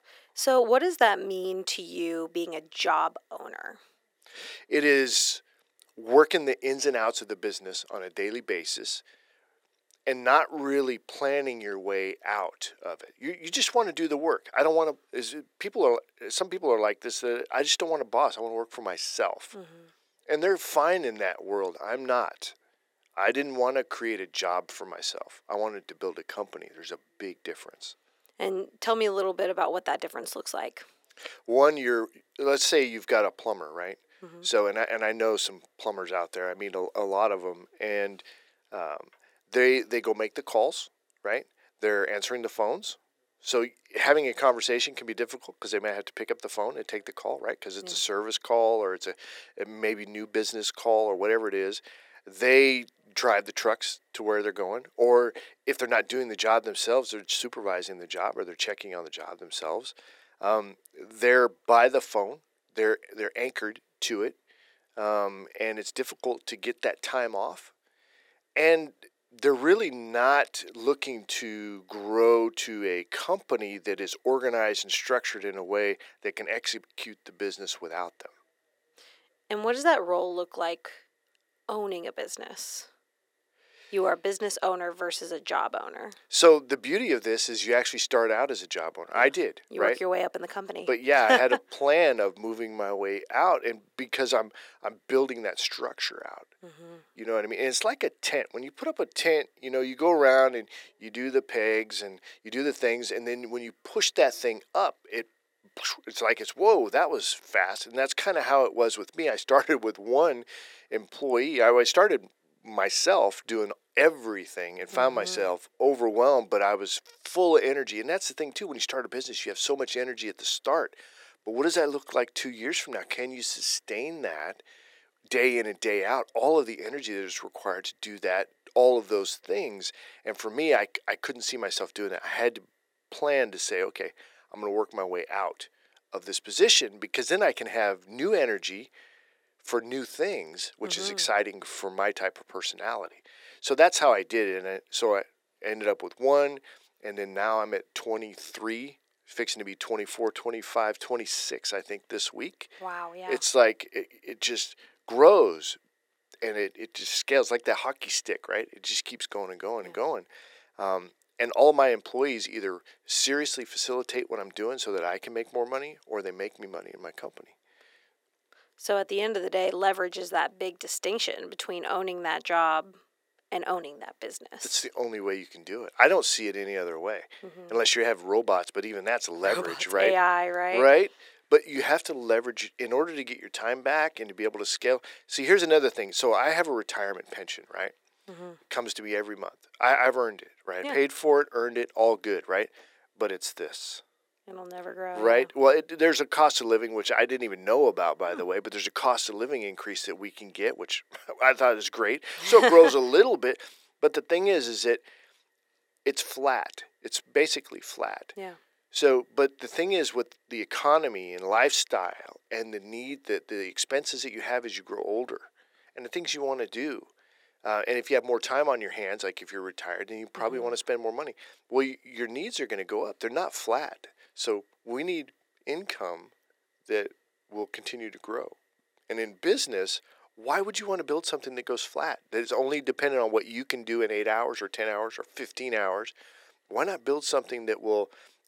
So, what does that mean to you, being a job owner? It is working the ins and outs of the business on a daily basis, and not really planning your way out of it. You, you just want to do the work. I don't want to. Is people are some people are like this. Uh, I just don't want a boss. I want to work for myself. Mm-hmm and they're fine in that world i'm not i didn't want to create a job for myself i wanted to build a company there's a big difference and tell me a little bit about what that difference looks like one you're let's say you've got a plumber right mm-hmm. so and I, and I know some plumbers out there i mean a, a lot of them and um, they they go make the calls right they're answering the phones so having a conversation can be difficult because they may have to pick up the phone and take the call, right? Because it's mm. a service call or it's a it maybe new business call or whatever it is. They drive the trucks to where they're going, or if they're not doing the job themselves, they're supervising the job or they're checking on the job themselves. Um, they're by the phone. They're they're anchored to it, um, and it's difficult to get that time off. And they're really not looking to grow to a company that is organized and structured in a way that can execute the business without them. And what does that role look like owning a business? You are a business owner versus a job owner. So the beauty of this is you actually start out as a job owner. Yeah. I did. You right? work your way up in the company, but yeah, I had a plan of moving my way out, and because I'm I'm building that structure out. Mm-hmm. You know what I mean? And It's like a tent. When you put up a tent, you know, you go around and you do the pegs and you do the things, and then when you push that thing up, it it's like it's whoa, that was fast. And that's kind of how it was with me. I started with one employee. I started. Myself doing everything and found mm-hmm. myself overwhelmed, but I was full of energy. And that's the thing, too, when you start a business, you have so much energy at the start. But what does that look like two years from now? Can you sustain that day in and day out? All of the energy that is required to do that, all of those things. And for me, I, I couldn't see myself doing that. I had to plan to say, okay, I'm going to work my way out of this position because then I can have new energy. For new things, which mm-hmm. is exciting for my type of personality. So that's how I did it. And I, so I ended up with one, and then now I'm at 23, fixing to be 24, 25, 26, I think this week. Wow. yeah. It's like it, it just grows and it, it just scales like that hockey stick, right? It just keeps going and going mm-hmm. and going. Um, and all my employees either seriously facilitate what I'm doing so that I can make more money or they make me money in my company. So at the end of the day, leverage is that big distinction between owning that job and owning that business. It's the only way you can do it. I don't see it any other way, mm-hmm. unless you have robots. But even that's leverage, robots, right? AI, right? Right. But you have to leverage in order to get your time back and to be able to scale. See, here's another thing. So I have a retirement pension, right? Mm-hmm. It comes to me every month. I, I've earned it, right? Yeah. Paid for it, earned it, all good, right? But it's this it will never grow right yeah. well it, there's a cost of living which I didn't even know about by mm-hmm. the way but there's a cost of living increase that we can get which I thought is great so it grows a little bit but the thing is is that it's flat it's basically flat yeah so but the thing is with the economy and lifestyle and the need that the expenses that you have as you grow older and the things you want to do uh, and if you have more time on your hands like if you're retired then you probably mm-hmm. want to spend more money well y- your needs are going to go up they're not flat. So, we need income that will continue to grow. And in business, why would you want to build something that goes flat, that is only dependent on what you can do in eight hours or 10 hours or 15 hours? Why not build something that will